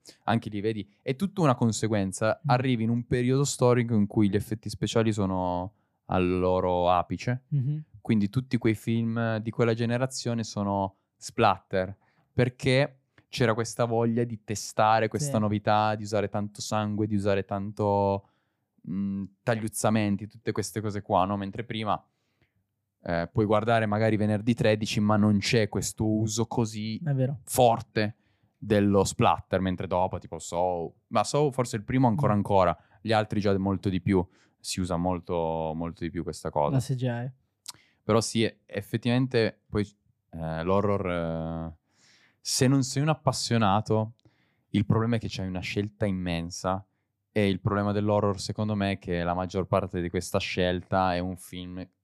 anche lì vedi? È tutta una conseguenza. Mm. Arrivi in un periodo storico in cui gli effetti speciali sono al loro apice. Mm-hmm. Quindi tutti quei film di quella generazione sono splatter, perché c'era questa voglia di testare questa sì. novità, di usare tanto sangue, di usare tanto mh, tagliuzzamenti, tutte queste cose qua, no? Mentre prima eh, puoi guardare magari Venerdì 13, ma non c'è questo uso così forte dello splatter, mentre dopo, tipo so, ma so forse il primo ancora ancora, gli altri già molto di più si usa molto molto di più questa cosa. già è… Però, sì, effettivamente poi eh, l'horror. Eh, se non sei un appassionato, il problema è che c'hai una scelta immensa. E il problema dell'horror, secondo me, è che la maggior parte di questa scelta è un film